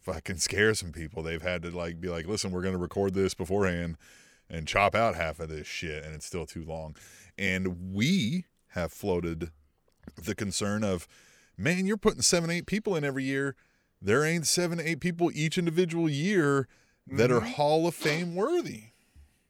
fucking scare some people. They've had to like be like, listen, we're going to record this beforehand and chop out half of this shit, and it's still too long. And we have floated the concern of, man, you're putting seven, eight people in every year. There ain't seven, to eight people each individual year that are right. Hall of Fame worthy.